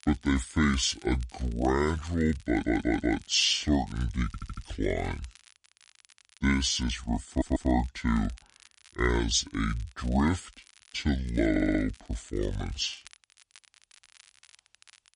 but they face a gradual but certain decline. This is referred to as a drift to low performance.